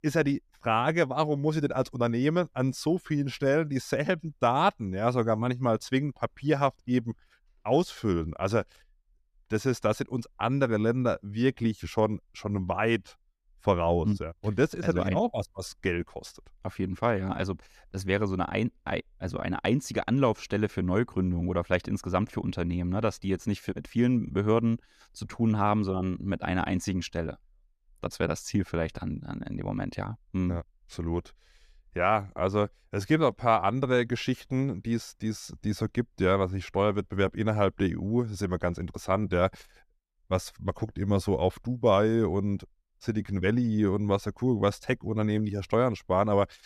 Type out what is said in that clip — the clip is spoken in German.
ist ja die Frage, warum muss ich denn als Unternehmen an so vielen Stellen dieselben Daten, ja, sogar manchmal zwingend papierhaft eben ausfüllen? Also, das ist, das sind uns andere Länder wirklich schon, schon weit voraus. Ja. Und das ist also ja also das auch was, was Geld kostet. Auf jeden Fall, ja. Also, das wäre so eine, ein, also eine einzige Anlaufstelle für Neugründungen oder vielleicht insgesamt für Unternehmen, dass die jetzt nicht mit vielen Behörden zu tun haben, sondern mit einer einzigen Stelle. Das wäre das Ziel vielleicht an, an in dem Moment, ja. Hm. ja. Absolut. Ja, also es gibt ein paar andere Geschichten, die es so gibt, was ja. also, ich Steuerwettbewerb innerhalb der EU, das ist immer ganz interessant. Ja. Was, man guckt immer so auf Dubai und Silicon Valley und was der cool, was Tech-Unternehmen, die ja Steuern sparen, aber